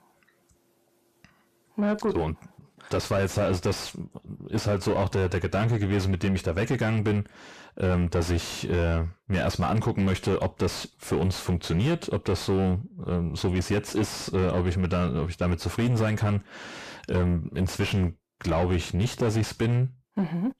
Okay. Na gut. So, und das war jetzt halt, also das ist halt so auch der, der Gedanke gewesen, mit dem ich da weggegangen bin. Dass ich mir erstmal angucken möchte, ob das für uns funktioniert, ob das so, so wie es jetzt ist, ob ich, mit, ob ich damit zufrieden sein kann. Inzwischen glaube ich nicht, dass ich es bin.